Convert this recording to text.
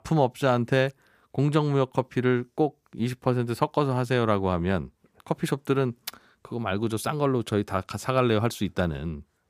공정 무역 커피를 꼭20% 섞어서 하세요라고 하면 커피숍들은 그거 말고 저싼 걸로 저희 다 사갈래요 할수 있다는